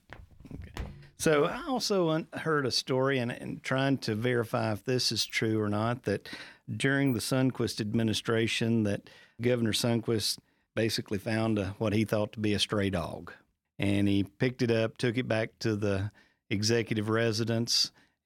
so i also heard a story and, and trying to verify if this is true or not that during the sunquist administration that governor sunquist basically found a, what he thought to be a stray dog and he picked it up took it back to the executive residence